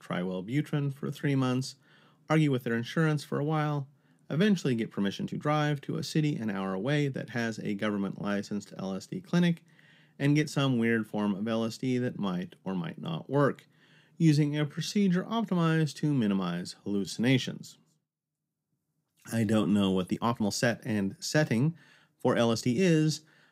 try Wellbutrin for three months, argue with their insurance for a while, eventually get permission to drive to a city an hour away that has a government licensed LSD clinic. And get some weird form of LSD that might or might not work, using a procedure optimized to minimize hallucinations. I don't know what the optimal set and setting for LSD is,